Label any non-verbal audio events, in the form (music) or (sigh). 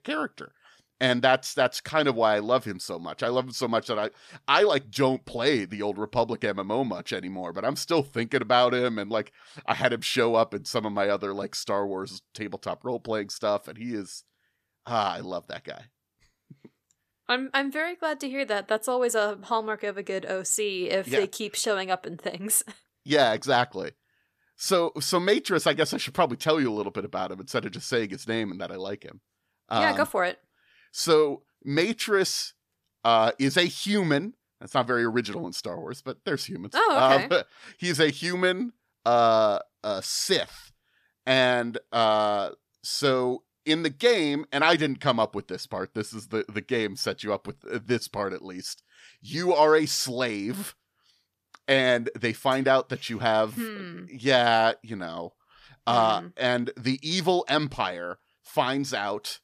character. And that's that's kind of why I love him so much. I love him so much that I, I like don't play the old Republic MMO much anymore. But I'm still thinking about him, and like I had him show up in some of my other like Star Wars tabletop role playing stuff. And he is, ah, I love that guy. (laughs) I'm I'm very glad to hear that. That's always a hallmark of a good OC if yeah. they keep showing up in things. (laughs) yeah, exactly. So so Matris, I guess I should probably tell you a little bit about him instead of just saying his name and that I like him. Um, yeah, go for it so matrix uh is a human that's not very original in star wars but there's humans oh okay. Uh, he's a human uh a sith and uh so in the game and i didn't come up with this part this is the, the game set you up with this part at least you are a slave and they find out that you have hmm. yeah you know uh, mm. and the evil empire finds out